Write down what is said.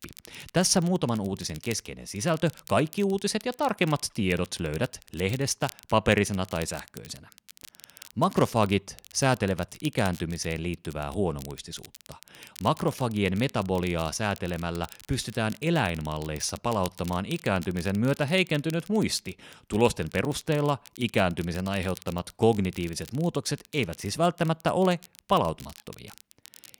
Tässä muutaman uutisen keskeinen sisältö. Kaikki uutiset ja tarkemmat tiedot löydät lehdestä paperisena tai sähköisenä. Makrofagit säätelevät ikääntymiseen liittyvää huonomuistisuutta. Makrofagien metaboliaa säätelemällä pystytään eläinmalleissa palauttamaan ikääntymisen myötä heikentynyt muisti. Tulosten perusteella ikääntymisen aiheuttamat kognitiiviset muutokset eivät siis välttämättä ole palautumattomia.